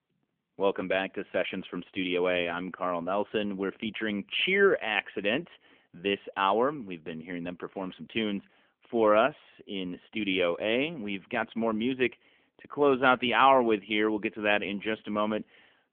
Welcome back to Sessions from Studio A. I'm Carl Nelson. We're featuring Cheer Accident this hour. We've been hearing them perform some tunes for us in Studio A. We've got some more music to close out the hour with here. We'll get to that in just a moment.